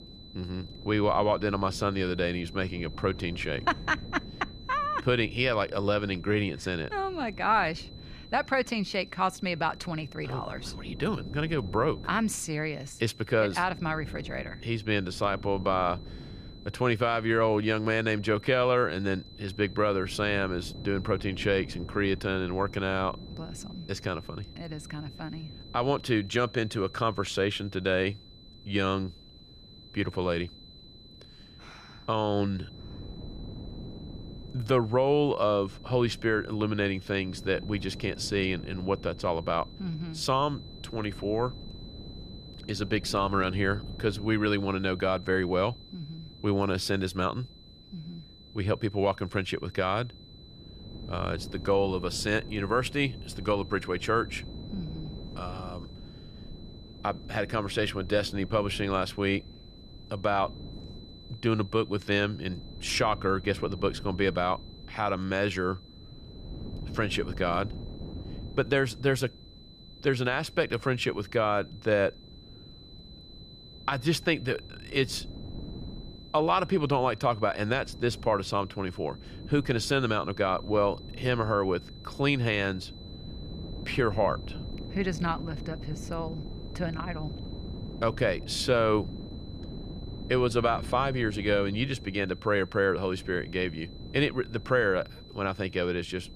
Mm-hmm. We, I walked in on my son the other day, and he was making a protein shake. Putting, he had like eleven ingredients in it. Oh my gosh. That protein shake cost me about twenty three dollars. Oh, what are you doing? Going to go broke? I'm serious. It's because Get out of my refrigerator. He's being discipled by a twenty five year old young man named Joe Keller, and then his big brother Sam is doing protein shakes and creatine and working out. Bless him. It's kind of funny. It is kind of funny. I want to jump into a conversation today, young, beautiful lady, on. The role of Holy Spirit illuminating things that we just can't see and, and what that's all about. Mm-hmm. Psalm 24 is a big psalm around here because we really want to know God very well. Mm-hmm. We want to ascend his mountain. Mm-hmm. We help people walk in friendship with God. Uh, it's the goal of Ascent University, it's the goal of Bridgeway Church. Mm-hmm. Um, I had a conversation with Destiny Publishing last week about. Doing a book with them in shocker, guess what the book's gonna be about how to measure friendship with god but there's there's a there's an aspect of friendship with God that I just think that it's a lot of people don't like to talk about, and that's this part of psalm twenty four who can ascend the mountain of God well, him or her with clean hands, pure heart who does not lift up his soul to an idol okay, so it was about five years ago and you just began to pray a prayer the holy spirit gave you and it the prayer when i think of it is just